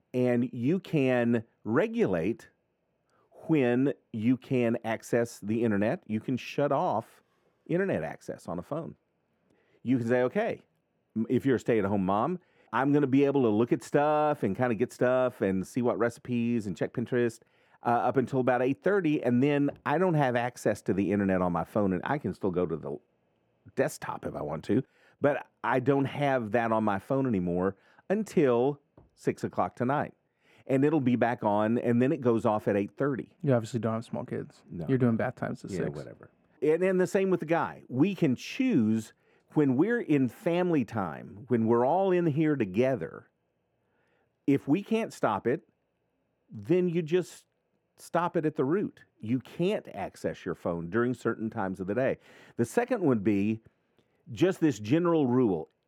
and you can regulate when you can access the internet you can shut off internet access on a phone you can say okay if you're a stay at home mom I'm going to be able to look at stuff and kind of get stuff and see what recipes and check pinterest uh, up until about 8:30 and then I don't have access to the internet on my phone and I can still go to the Desktop, if I want to, but I don't have that on my phone anymore until six o'clock tonight. And it'll be back on and then it goes off at 8 30. You obviously don't have small kids. No, You're doing no. bath times to yeah, say whatever. And then the same with the guy. We can choose when we're in family time, when we're all in here together. If we can't stop it, then you just. Stop it at the root. You can't access your phone during certain times of the day. The second would be just this general rule: